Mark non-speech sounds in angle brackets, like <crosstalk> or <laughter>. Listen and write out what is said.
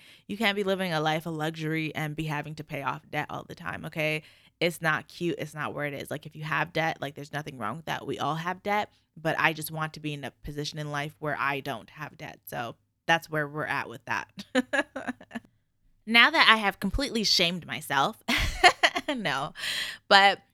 you can't be living a life of luxury and be having to pay off debt all the time, okay? It's not cute. It's not where it is. Like, if you have debt, like, there's nothing wrong with that. We all have debt, but I just want to be in a position in life where I don't have debt. So that's where we're at with that. <laughs> now that I have completely shamed myself. <laughs> No. But